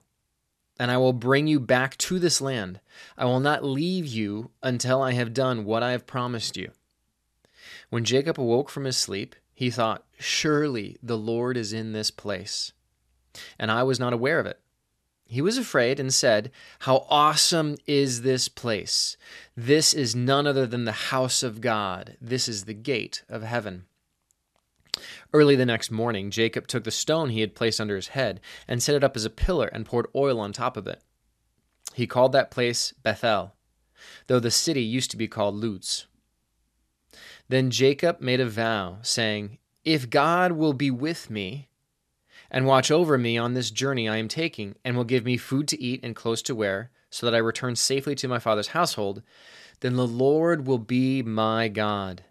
And I will bring you back to this land. I will not leave you until I have done what I have promised you. When Jacob awoke from his sleep, he thought, Surely the Lord is in this place. And I was not aware of it. He was afraid and said, How awesome is this place! This is none other than the house of God. This is the gate of heaven. Early the next morning, Jacob took the stone he had placed under his head and set it up as a pillar and poured oil on top of it. He called that place Bethel, though the city used to be called Lutz. Then Jacob made a vow, saying, If God will be with me, and watch over me on this journey I am taking, and will give me food to eat and clothes to wear, so that I return safely to my father's household, then the Lord will be my God.